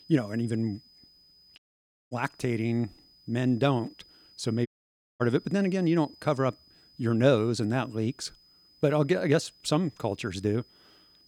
you know, and even chicks lactating, men don't. So maybe part of it. But then again, you don't cover up your nose and that leaks. But I'll guess, I guess some cultures do.